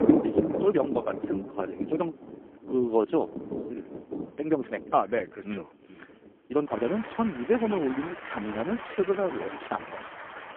대신 쫄병과 같은 과제, 그, 쫄병 그거죠? 음. 땡병 스낵. 아, 네, 그렇죠. 음. 음. 이런 과자는 1200원을 올리는 장난을 치더라고요. 참, 네.